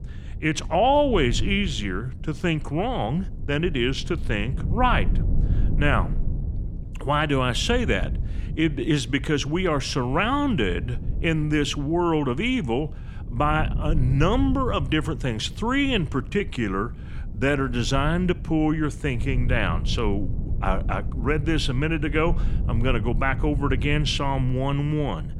It's always easier to think wrong than it is to think right. Now, why do i say that it is because we are surrounded in this world of evil by a number of different things three in particular that are designed to pull your thinking down so i, I read this a minute ago i'm going to go back over it again psalm 1